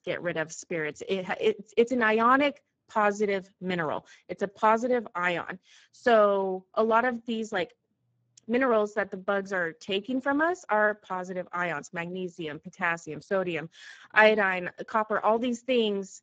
get rid of spirits it, it it's an ionic positive mineral it's a positive ion so a lot of these like minerals that the bugs are taking from us are positive ions magnesium potassium sodium mm-hmm. iodine copper all these things